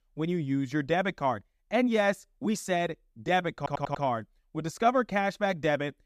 when you use your debit card and yes we said debit card with discover cash back debit